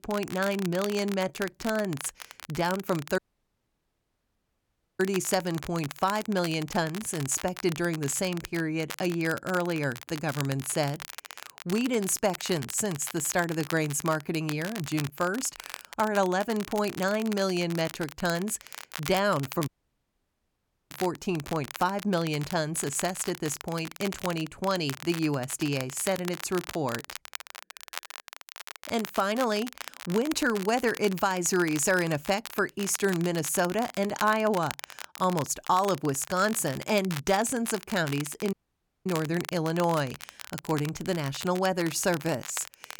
28.9 million metric tons, down from 37.5 million tons inspected during the same period a year earlier, the government said. Wheat inspections since the start of the grains marketing year on June 1st are at 11.9 million metric tons, down from 14.5 million tons assessed at this point in 2020, the USDA said in its report. And finally, winter weather advisories are in effect for eastern Minnesota and Iowa, almost all of Wisconsin, and dozens of counties in northern Illinois, according to the National Weather Service.